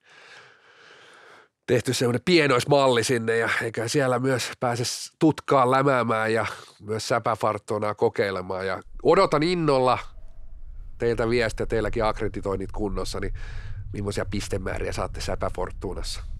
tehty semmoinen pienoismalli sinne ja eikä siellä myös pääse tutkaan lämämään ja myös säpäfortunaa kokeilemaan ja odotan innolla teiltä viestiä, teilläkin akreditoinnit kunnossa, niin millaisia pistemääriä saatte säpäfortuunassa?